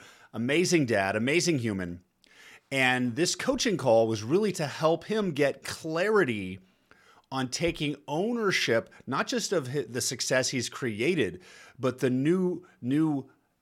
amazing dad, amazing human. And this coaching call was really to help him get clarity on taking ownership not just of his, the success he's created but the new new